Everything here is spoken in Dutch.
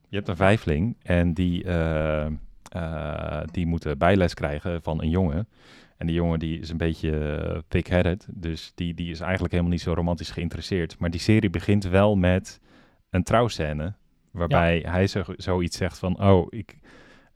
Je hebt een vijfling. En die, uh, uh, die moet de bijles krijgen van een jongen. En die jongen die is een beetje pick-headed. Dus die, die is eigenlijk helemaal niet zo romantisch geïnteresseerd. Maar die serie begint wel met een trouwscène. Waarbij ja. hij zoiets zo zegt van oh, ik.